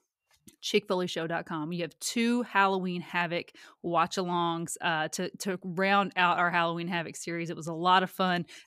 Chickfilly show.com You have two Halloween Havoc watch-alongs uh, to to round out our Halloween Havoc series. It was a lot of fun.